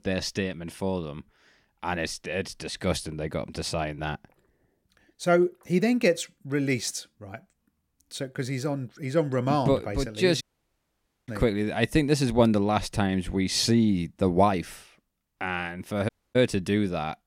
their statement for them, and it's it's disgusting they got him to sign that. So he then gets released, right? So because he's on he's on remand. But, basically, but just quickly, he? I think this is one of the last times we see the wife, and for her to do that